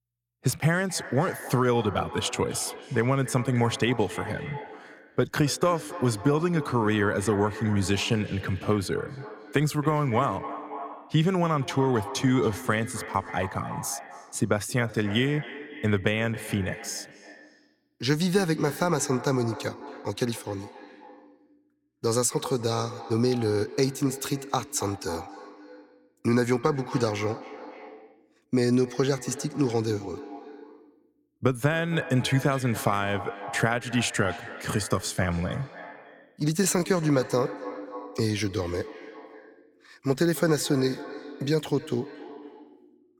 His parents weren't thrilled about this choice. They wanted something more stable for him, but Christophe was building a career as a working musician and composer. Things were going well. He even went on tour with two of France's pop icons, Sébastien Tellier et the band Phoenix. Je vivais avec ma femme à Santa Monica, en Californie, dans un centre d'art nommé le 18th Street Art Center. Nous n'avions pas beaucoup d'argent, mais nos projets artistiques nous rendaient heureux. But then in 2005, tragedy struck Christophe's family. Il était 5 heures du matin et je dormais. Mon téléphone a sonné bien trop tôt.